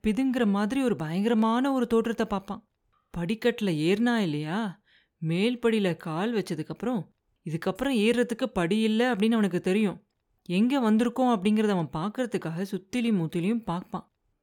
பிதுங்கிற மாதிரி ஒரு பயங்கரமான ஒரு தோற்றத்தை பார்ப்பான் படிக்கட்டில் ஏறினா இல்லையா மேல்படியில் கால் வச்சதுக்கப்புறம் இதுக்கப்புறம் ஏறுறதுக்கு படி இல்லை அப்படின்னு அவனுக்கு தெரியும் எங்கே வந்திருக்கோம் அப்படிங்கிறத அவன் பார்க்கறதுக்காக சுத்திலையும் முத்திலியும் பார்ப்பான்